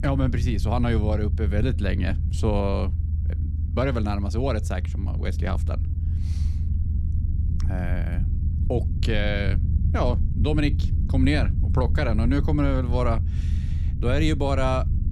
Ja, men precis. Och han har ju varit uppe väldigt länge. Så det börjar väl närma sig året säkert som Wesley har haft den. Eh, och eh, ja, Dominic kom ner och plockade den. Och nu kommer det väl vara, då är det ju bara